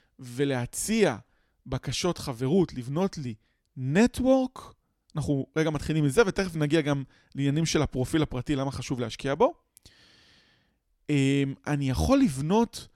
ולהציע בקשות חברות, לבנות לי נטוורק, אנחנו רגע מתחילים מזה, ותכף נגיע גם לעניינים של הפרופיל הפרטי, למה חשוב להשקיע בו. אה, אני יכול לבנות